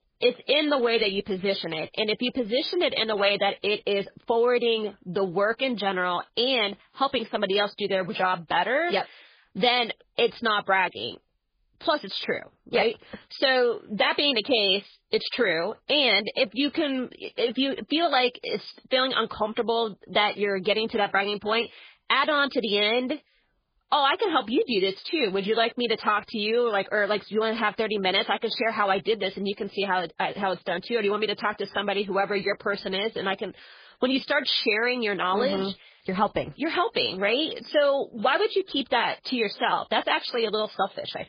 It's in the way that you position it. And if you position it in a way that it is forwarding the work in general and helping somebody else do their job better, yep. then it's not bragging. Plus it's true, right? Yep. So that being the case, it's true. And if you can if you feel like it's feeling uncomfortable that you're getting to that bragging point, add on to the end Oh, I can help you do this too. Would you like me to talk to you, or like, or like, you want to have thirty minutes? I can share how I did this, and you can see how it, how it's done too. Or do you want me to talk to somebody, whoever your person is? And I can, when you start sharing your knowledge, mm-hmm. you're helping. You're helping, right? So why would you keep that to yourself? That's actually a little selfish, I